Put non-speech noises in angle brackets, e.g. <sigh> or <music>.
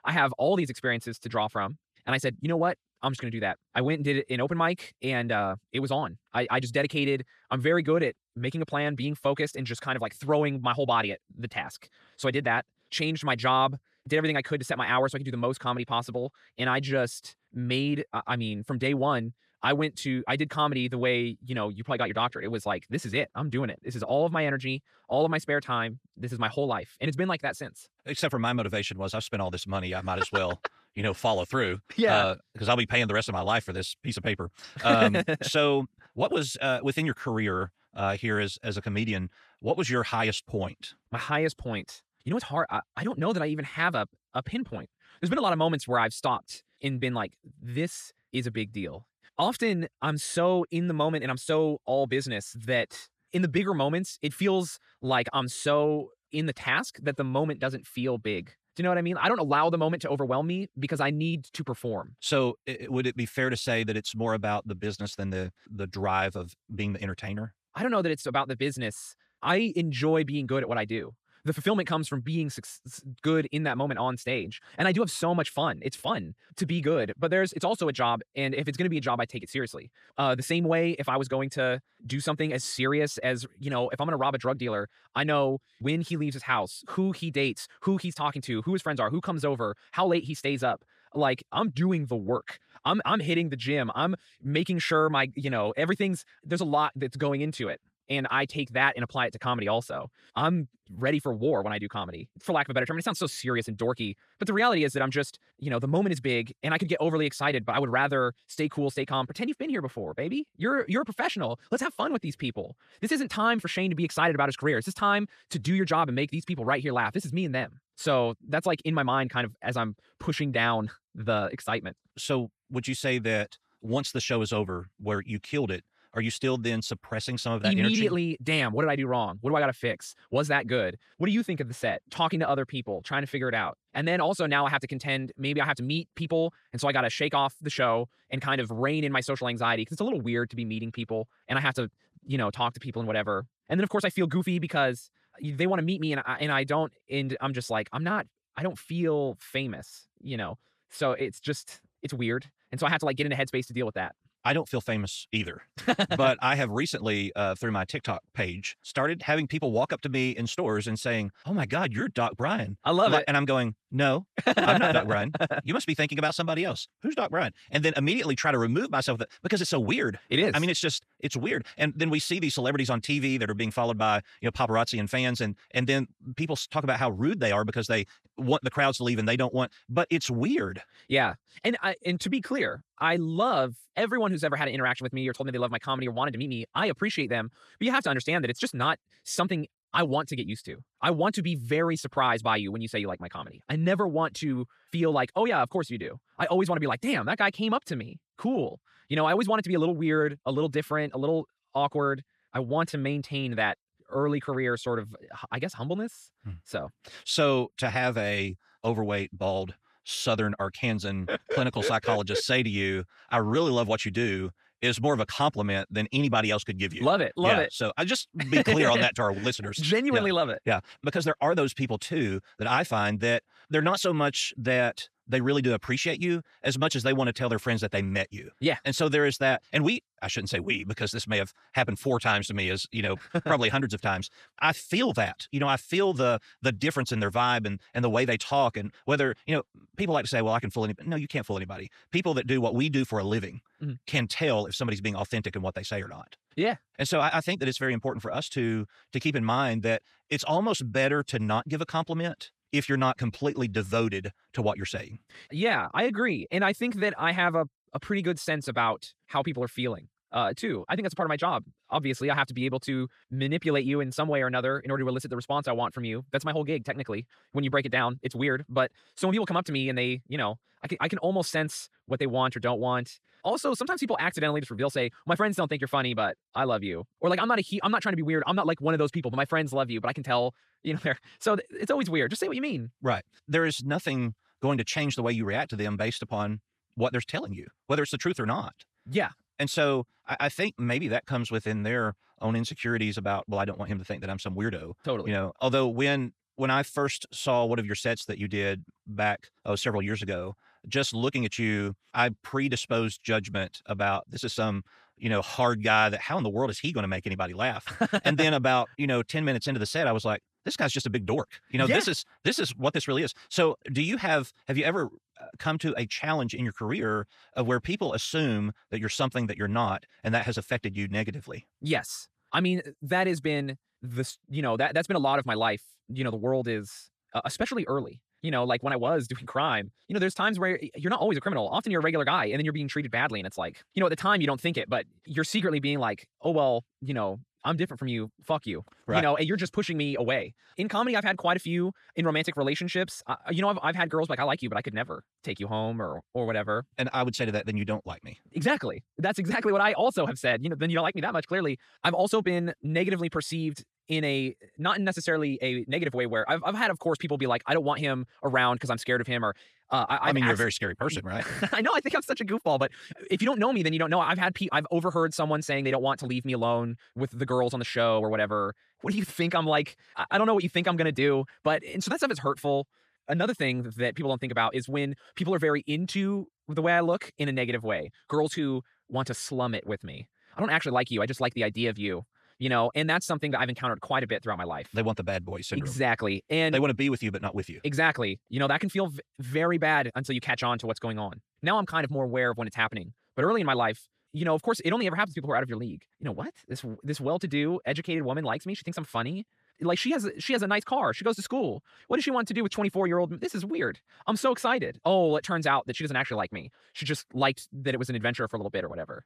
i have all these experiences to draw from and i said you know what i'm just going to do that i went and did it in open mic and uh, it was on I, I just dedicated i'm very good at making a plan being focused and just kind of like throwing my whole body at the task so I did that, changed my job, did everything I could to set my hours so I could do the most comedy possible, and I just made I mean from day 1, I went to I did comedy the way, you know, you probably got your doctorate. It was like this is it. I'm doing it. This is all of my energy, all of my spare time, this is my whole life, and it's been like that since. Except for my motivation was I've spent all this money I might as well. <laughs> you know follow through yeah because uh, i'll be paying the rest of my life for this piece of paper um, <laughs> so what was uh, within your career uh, here as, as a comedian what was your highest point my highest point you know it's hard I, I don't know that i even have a a pinpoint there's been a lot of moments where i've stopped and been like this is a big deal Often I'm so in the moment and I'm so all business that in the bigger moments it feels like I'm so in the task that the moment doesn't feel big. Do you know what I mean? I don't allow the moment to overwhelm me because I need to perform. So it, would it be fair to say that it's more about the business than the the drive of being the entertainer? I don't know that it's about the business I enjoy being good at what I do. The fulfillment comes from being suc- good in that moment on stage, and I do have so much fun. It's fun to be good, but there's it's also a job and if it's going to be a job I take it seriously. Uh the same way if I was going to do something as serious as, you know, if I'm going to rob a drug dealer, I know when he leaves his house, who he dates, who he's talking to, who his friends are, who comes over, how late he stays up. Like I'm doing the work. I'm I'm hitting the gym. I'm making sure my, you know, everything's there's a lot that's going into it. And I take that and apply it to comedy also. I'm ready for war when I do comedy. For lack of a better term and it sounds so serious and dorky, but the reality is that I'm just you know the moment is big and i could get overly excited but i would rather stay cool stay calm pretend you've been here before baby you're you're a professional let's have fun with these people this isn't time for shane to be excited about his career this is time to do your job and make these people right here laugh this is me and them so that's like in my mind kind of as i'm pushing down the excitement so would you say that once the show is over where you killed it, are you still then suppressing some of that Immediately, energy? Immediately, damn, what did I do wrong? What do I got to fix? Was that good? What do you think of the set? Talking to other people, trying to figure it out. And then also, now I have to contend, maybe I have to meet people. And so I got to shake off the show and kind of rein in my social anxiety because it's a little weird to be meeting people and I have to, you know, talk to people and whatever. And then of course I feel goofy because they want to meet me and I and I don't and I'm just like, I'm not, I don't feel famous, you know. So it's just it's weird. And so I had to like get into headspace to deal with that. I don't feel famous either. <laughs> but I have recently uh through my TikTok page started having people walk up to me in stores and saying oh my god you're doc bryan i love like, it and i'm going no <laughs> i'm not doc <laughs> bryan you must be thinking about somebody else who's doc bryan and then immediately try to remove myself the, because it's so weird it is i mean it's just it's weird and then we see these celebrities on tv that are being followed by you know paparazzi and fans and and then people talk about how rude they are because they want the crowds to leave and they don't want but it's weird. Yeah. And I and to be clear, I love everyone who's ever had an interaction with me or told me they love my comedy or wanted to meet me. I appreciate them, but you have to understand that it's just not something I want to get used to. I want to be very surprised by you when you say you like my comedy. I never want to feel like, "Oh yeah, of course you do." I always want to be like, "Damn, that guy came up to me." cool you know i always want it to be a little weird a little different a little awkward i want to maintain that early career sort of i guess humbleness hmm. so so to have a overweight bald southern arkansan <laughs> clinical psychologist say to you i really love what you do is more of a compliment than anybody else could give you. Love it. Love yeah. it. So I just be clear <laughs> on that to our listeners. Genuinely yeah. love it. Yeah. Because there are those people too that I find that they're not so much that they really do appreciate you as much as they want to tell their friends that they met you. Yeah. And so there is that. And we, I shouldn't say we, because this may have happened four times to me, as you know, probably <laughs> hundreds of times. I feel that you know I feel the the difference in their vibe and and the way they talk and whether you know people like to say well I can fool anybody no you can't fool anybody people that do what we do for a living mm-hmm. can tell if somebody's being authentic in what they say or not yeah and so I, I think that it's very important for us to to keep in mind that it's almost better to not give a compliment if you're not completely devoted to what you're saying. Yeah, I agree and I think that I have a a pretty good sense about how people are feeling. Uh too, I think that's a part of my job. Obviously, I have to be able to manipulate you in some way or another in order to elicit the response I want from you. That's my whole gig technically. When you break it down, it's weird, but so when people come up to me and they, you know, I can I can almost sense what they want or don't want also sometimes people accidentally just reveal say my friends don't think you're funny but i love you or like i'm not a he i'm not trying to be weird i'm not like one of those people but my friends love you but i can tell you know they're so th- it's always weird just say what you mean right there is nothing going to change the way you react to them based upon what they're telling you whether it's the truth or not yeah and so i, I think maybe that comes within their own insecurities about well, I don't want him to think that I'm some weirdo. Totally, you know. Although when when I first saw one of your sets that you did back oh several years ago, just looking at you, I predisposed judgment about this is some you know hard guy that how in the world is he going to make anybody laugh? <laughs> <laughs> and then about you know ten minutes into the set, I was like, this guy's just a big dork. You know, yeah. this is this is what this really is. So, do you have have you ever come to a challenge in your career of where people assume that you're something that you're not, and that has affected you negatively? Yes, I mean that has been this. You know that that's been a lot of my life. You know, the world is uh, especially early. You know, like when I was doing crime. You know, there's times where you're not always a criminal. Often you're a regular guy, and then you're being treated badly, and it's like, you know, at the time you don't think it, but you're secretly being like, oh well, you know, I'm different from you. Fuck you, right. You know, and you're just pushing me away. In comedy, I've had quite a few. In romantic relationships, I, you know, I've I've had girls be like, I like you, but I could never take you home or or whatever. And I would say to that, then you don't like me. Exactly. That's exactly what I also have said. You know, then you don't like me that much. Clearly, I've also been negatively perceived in a not necessarily a negative way where i've I've had, of course, people be like, "I don't want him around because I'm scared of him or uh, I, I mean I've you're ax- a very scary person, right? <laughs> <laughs> I know, I think I'm such a goofball, but if you don't know me, then you don't know. I've had pete I've overheard someone saying they don't want to leave me alone with the girls on the show or whatever. What do you think I'm like? I don't know what you think I'm gonna do. But, and so that stuff is hurtful. Another thing that people don't think about is when people are very into the way I look in a negative way. Girls who want to slum it with me. I don't actually like you, I just like the idea of you. You know, and that's something that I've encountered quite a bit throughout my life. They want the bad boy syndrome. Exactly. And they want to be with you, but not with you. Exactly. You know, that can feel very bad until you catch on to what's going on. Now I'm kind of more aware of when it's happening. But early in my life, you know, of course, it only ever happens to people who are out of your league. You know what? This, this well to do, educated woman likes me, she thinks I'm funny like she has she has a nice car she goes to school what does she want to do with 24 year old this is weird i'm so excited oh it turns out that she doesn't actually like me she just liked that it was an adventure for a little bit or whatever